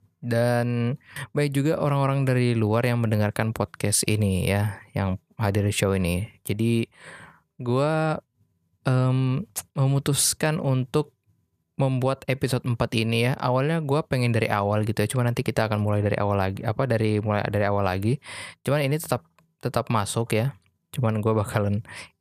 Dan baik juga orang-orang dari luar yang mendengarkan podcast ini ya, yang hadir di show ini. Jadi gua um, memutuskan untuk Membuat episode 4 ini ya, awalnya gue pengen dari awal gitu ya. Cuma nanti kita akan mulai dari awal lagi, apa dari mulai dari awal lagi? Cuman ini tetap, tetap masuk ya. Cuman gue bakalan,